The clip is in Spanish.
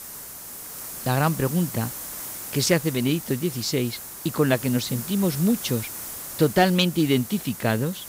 La gran pregunta que se hace Benedicto XVI y con la que nos sentimos muchos totalmente identificados,